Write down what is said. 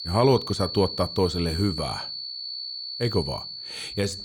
Ja haluatko sä tuottaa toiselle hyvää, eikö vaan. Ja